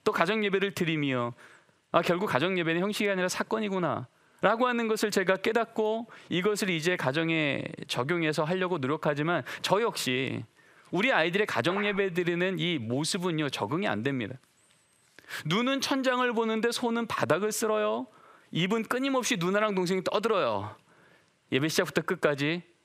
가정 예배를 드리며 아, 결국 가정 예배는 형식이 아니라 사건이구나라고 하는 것을 제가 깨닫고 이것을 이제 가정에 적용해서 하려고 노력하지만 저 역시 우리 아이들의 가정 예배 드리는 이 모습은요 적응이 안 됩니다. 눈은 천장을 보는데 손은 바닥을 쓸어요. 입은 끊임없이 누나랑 동생이 떠들어요. 예배 시작부터 끝까지